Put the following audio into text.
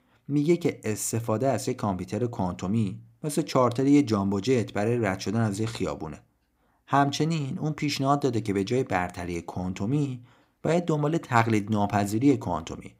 میگه که استفاده از یک کامپیوتر کوانتومی مثل چارتری یه برای رد شدن از یک خیابونه. همچنین اون پیشنهاد داده که به جای برتری کوانتومی باید دنبال تقلید ناپذیری کوانتومی